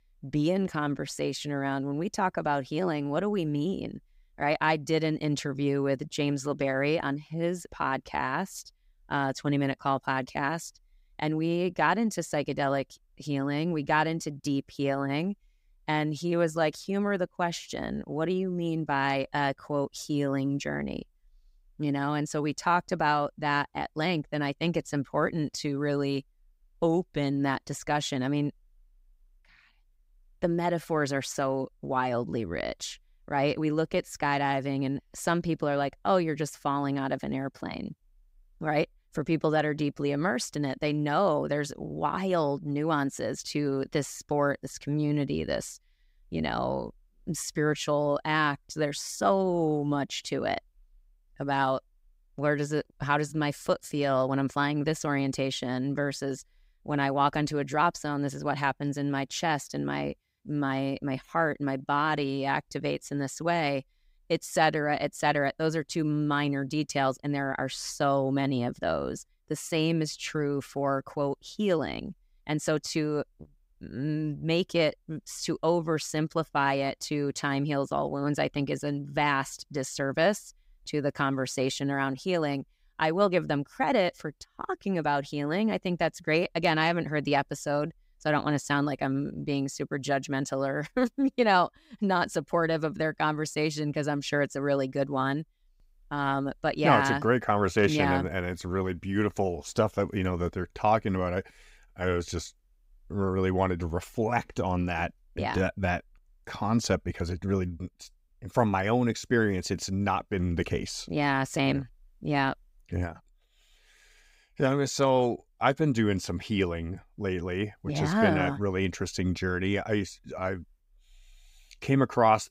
be in conversation around when we talk about healing, what do we mean? Right. I did an interview with James LeBerry on his podcast, uh 20 Minute Call Podcast. And we got into psychedelic healing. We got into deep healing. And he was like, humor the question, what do you mean by a quote, healing journey? You know, and so we talked about that at length. And I think it's important to really open that discussion. I mean the metaphors are so wildly rich, right? We look at skydiving, and some people are like, oh, you're just falling out of an airplane, right? For people that are deeply immersed in it, they know there's wild nuances to this sport, this community, this, you know, spiritual act. There's so much to it about where does it, how does my foot feel when I'm flying this orientation versus when I walk onto a drop zone, this is what happens in my chest and my. My my heart and my body activates in this way, etc. Cetera, etc. Cetera. Those are two minor details, and there are so many of those. The same is true for quote healing. And so to make it to oversimplify it to time heals all wounds, I think is a vast disservice to the conversation around healing. I will give them credit for talking about healing. I think that's great. Again, I haven't heard the episode so i don't want to sound like i'm being super judgmental or you know not supportive of their conversation because i'm sure it's a really good one um, but yeah no, it's a great conversation yeah. and, and it's really beautiful stuff that you know that they're talking about i i was just really wanted to reflect on that yeah. d- that concept because it really from my own experience it's not been the case yeah same yeah yeah, yeah. Yeah, so I've been doing some healing lately, which yeah. has been a really interesting journey. I I came across